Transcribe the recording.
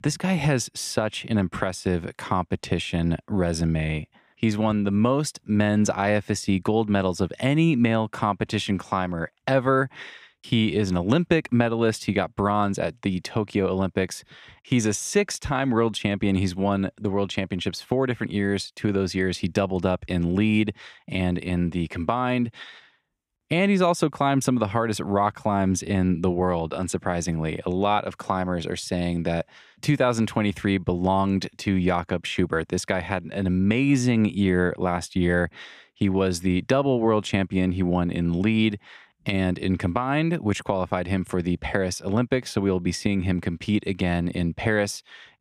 This guy has such an impressive competition resume. He's won the most men's IFSC gold medals of any male competition climber ever. He is an Olympic medalist. He got bronze at the Tokyo Olympics. He's a six time world champion. He's won the world championships four different years. Two of those years, he doubled up in lead and in the combined. And he's also climbed some of the hardest rock climbs in the world, unsurprisingly. A lot of climbers are saying that 2023 belonged to Jakob Schubert. This guy had an amazing year last year. He was the double world champion, he won in lead. And in combined, which qualified him for the Paris Olympics. So we'll be seeing him compete again in Paris.